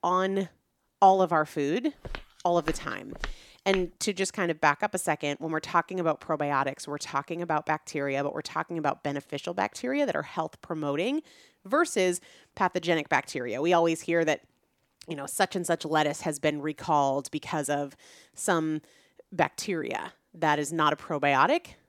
on all of our food all of the time. And to just kind of back up a second, when we're talking about probiotics, we're talking about bacteria, but we're talking about beneficial bacteria that are health promoting. Versus pathogenic bacteria. We always hear that, you know, such and such lettuce has been recalled because of some bacteria. That is not a probiotic,